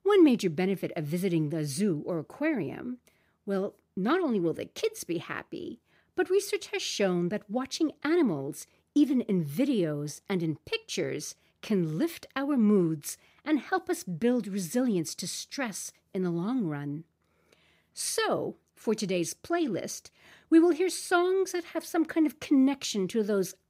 one major benefit of visiting the zoo or aquarium well not only will the kids be happy but research has shown that watching animals even in videos and in pictures can lift our moods and help us build resilience to stress in the long run. So, for today's playlist, we will hear songs that have some kind of connection to those